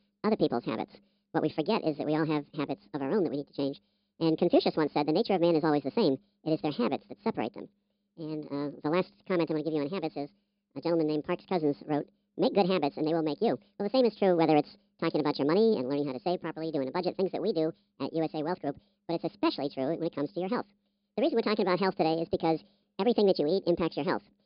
other people's habits. What we forget is that we all have habits of our own that we need to change. And Confucius once said, The nature of man is always the same. It is their habits that separate them. And uh, the last comment I'm going to give you on habits is a gentleman named Parks Cousins wrote, Make good habits and they will make you. Well, the same is true whether it's Talking about your money and learning how to save properly, doing a budget, things that we do at USA Wealth Group. But it's especially true when it comes to your health. The reason we're talking about health today is because everything that you eat impacts your health.